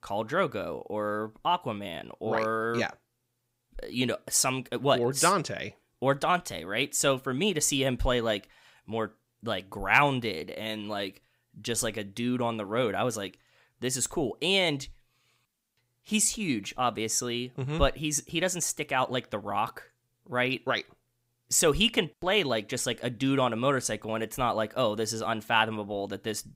called Drogo or Aquaman or right. yeah, you know some what or Dante or Dante, right? So for me to see him play like more like grounded and like just like a dude on the road, I was like, this is cool. And he's huge, obviously, mm-hmm. but he's he doesn't stick out like The Rock, right? Right. So he can play like just like a dude on a motorcycle, and it's not like oh, this is unfathomable that this